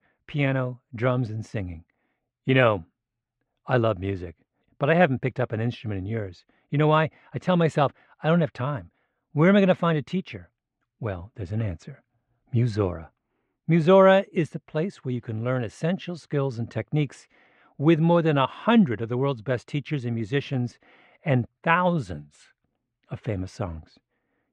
piano, drums, and singing. You know, I love music, but I haven't picked up an instrument in years. You know why? I tell myself I don't have time. Where am I going to find a teacher? Well, there's an answer. Musora. Musora is the place where you can learn essential skills and techniques, with more than a hundred of the world's best teachers and musicians, and thousands of famous songs.